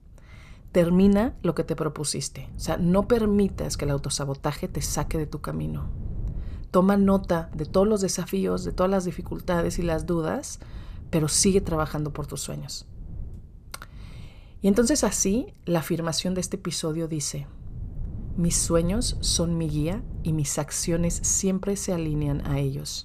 Termina lo que te propusiste. O sea, no permitas que el autosabotaje te saque de tu camino. Toma nota de todos los desafíos, de todas las dificultades y las dudas, pero sigue trabajando por tus sueños. Y entonces, así la afirmación de este episodio dice. Mis sueños son mi guía y mis acciones siempre se alinean a ellos.